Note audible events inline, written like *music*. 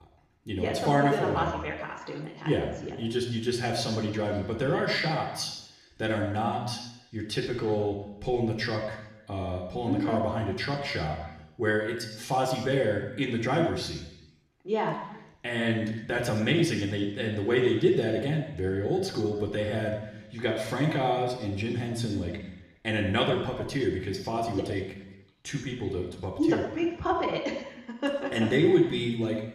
You know, yes, yeah, far it's in enough a Fozzie away. Bear costume, it happens. Yeah. yeah, you just you just have somebody driving, but there are shots that are not your typical pulling the truck, uh, pulling mm-hmm. the car behind a truck shot, where it's Fozzie Bear in the driver's seat. Yeah, and that's amazing, and they and the way they did that again, very old school, but they had you've got Frank Oz and Jim Henson like, and another puppeteer because Fozzie yeah. would take. Two people to, to puppeteer. He's a big puppet, *laughs* and they would be like